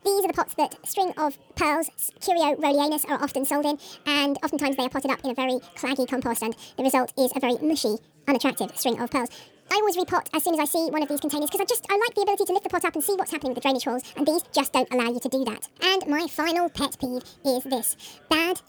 These are the pots that String of Pearls, Curio Rolianus, are often sold in, and oftentimes they are potted up in a very claggy compost, and the result is a very mushy, unattractive String of Pearls. I always repot as soon as I see one of these containers because I just I like the ability to lift the pot up and see what's happening with the drainage holes and these just don't allow you to do that. And my final pet peeve is this bad